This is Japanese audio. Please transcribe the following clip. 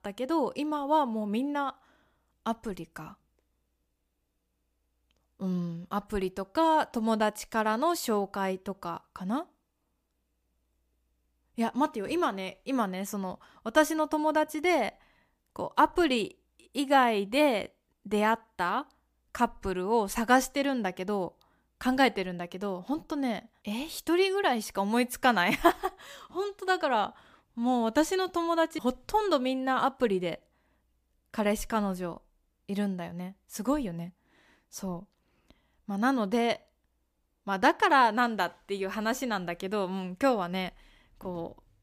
たけど今はもうみんなアプリか。うん、アプリとか友達からの紹介とかかな。いや、待ってよ、今ね、今ね、その私の友達でこうアプリ以外で出会ったカップルを探してるんだけど考えて本当だからもう私の友達ほとんどみんなアプリで彼氏彼女いるんだよねすごいよねそう、まあ、なので、まあ、だからなんだっていう話なんだけどもう今日はねこう